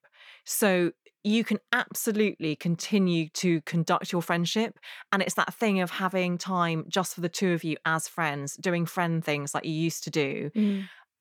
So you can absolutely continue to conduct your friendship. And it's that thing of having time just for the two of you as friends, doing friend things like you used to do.